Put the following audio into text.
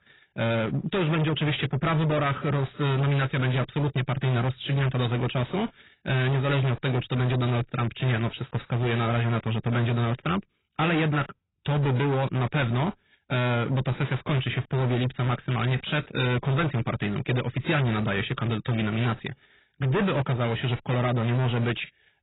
To już będzie oczywiście po prawyborach, roz, nominacja będzie absolutnie partyjna, rozstrzygnięta do tego czasu. Niezależnie od tego, czy to będzie Donald Trump, czy nie, no wszystko wskazuje na razie na to, że to będzie Donald Trump, ale jednak to by było na pewno, bo ta sesja skończy się w połowie lipca, maksymalnie przed konwencją partyjną, kiedy oficjalnie nadaje się kandydatowi nominację. Gdyby okazało się, że w Colorado nie może być